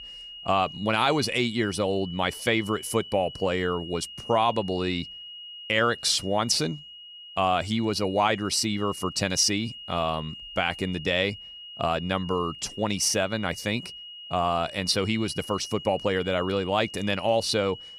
uh, when I was eight years old my favorite football player was probably Eric Swanson. Uh, he was a wide receiver for Tennessee um, back in the day, uh, number 27, I think. Uh, and so he was the first football player that I really liked. And then also,